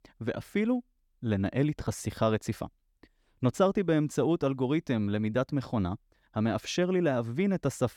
ואפילו לנהל איתך שיחה רציפה. נוצרתי באמצעות אלגוריתם למידת מכונה, המאפשר לי להבין את